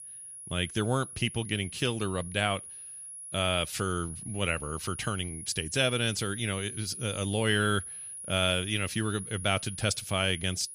like, there weren't people getting killed or rubbed out. Uh, for whatever, for turning state's evidence, or you know, it was a lawyer. Uh, you know, if you were about to testify against,